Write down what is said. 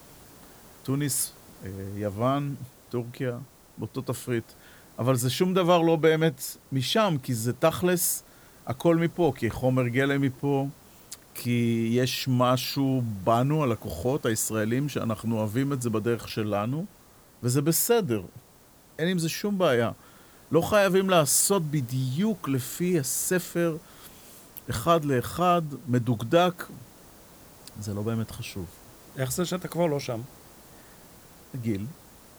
טוניס, ee, יוון, טורקיה, באותו תפריט, אבל זה שום דבר לא באמת משם, כי זה תכלס הכל מפה, כי חומר גלם מפה. כי יש משהו בנו, הלקוחות הישראלים, שאנחנו אוהבים את זה בדרך שלנו, וזה בסדר. אין עם זה שום בעיה. לא חייבים לעשות בדיוק לפי הספר, אחד לאחד, מדוקדק. זה לא באמת חשוב. איך זה שאתה כבר לא שם? עגיל.